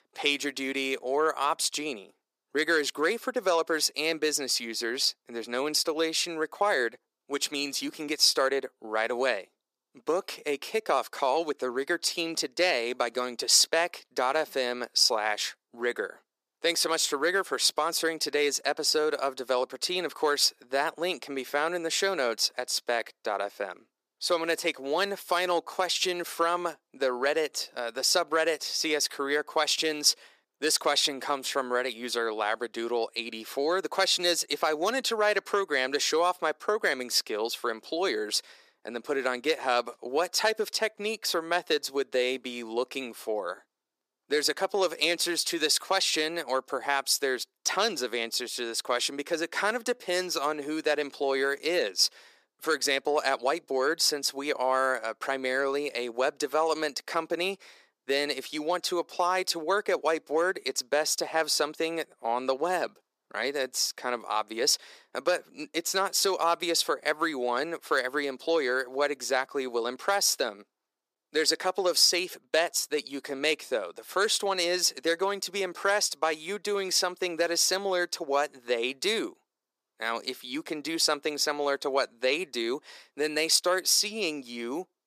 PagerDuty or OpsGenie. Rigor is great for developers and business users and there's no installation required, which means you can get started right away. Book a kickoff call with the Rigger team today by going to spec.fm/slash rigger. Thanks so much to Rigger for sponsoring today's episode of Developer Team. Of course, that link can be found in the show notes at spec.fm. So, I'm going to take one final question from the Reddit, uh, the subreddit, CS Career Questions. This question comes from Reddit user Labradoodle84. The question is: If I wanted to write a program to show off my programming skills for employers, and then put it on GitHub, what type of techniques or methods would they be looking for? There's a couple of answers to this question, or perhaps there's tons of answers to this question, because it kind of depends on who that employer is. For example, at Whiteboard, since we are a primarily a web development company, then if you want to apply to work at Whiteboard, it's best to have something on the web. Right? That's kind of obvious, but it's not so obvious for everyone, for every employer, what exactly will impress them. There's a couple of safe bets that you can make, though. The first one is they're going to be impressed by you doing something that is similar to what they do. Now, if you can do something similar to what they do, then they start seeing you